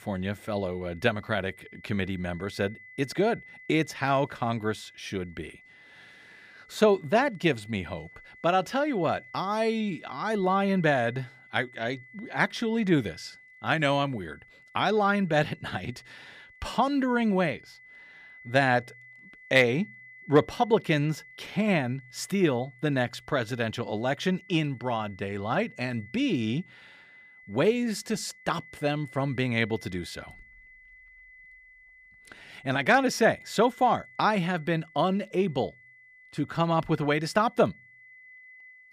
fellow Democratic committee member said it's good it's how Congress should be So that gives me hope but I'll tell you what I I lie in bed I, I actually do this. I know I'm weird. I lie in bed at night pondering ways that a Republicans can steal the next presidential election in broad daylight and B, Ways to stop them from being able to do so. And I gotta say, so far, I have been unable to come up with a way to stop them